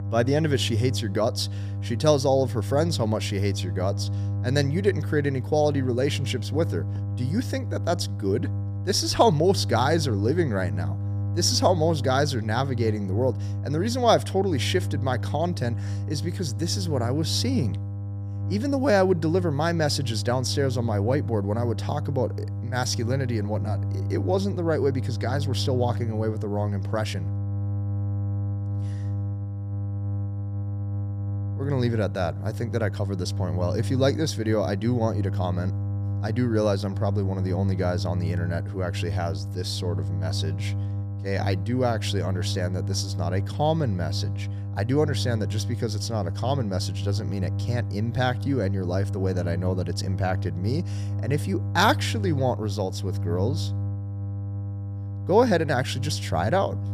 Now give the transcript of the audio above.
by the end of it, she hates your guts. She tells all of her friends how much she hates your guts. And then you didn't create any quality relationships with her. Do you think that that's good? This is how most guys are living right now. This is how most guys are navigating the world. And the reason why I've totally shifted my content is because this is what I was seeing. Even the way I would deliver my messages downstairs on my whiteboard when I would talk about masculinity and whatnot, it wasn't the right way because guys were still walking away with the wrong impression. We're going to leave it at that. I think that I covered this point well. If you like this video, I do want you to comment. I do realize I'm probably one of the only guys on the internet who actually has this sort of message. Okay? I do actually understand that this is not a common message. I do understand that just because it's not a common message doesn't mean it can't impact you and your life the way that I know that it's impacted me. And if you actually want results with girls, go ahead and actually just try it out.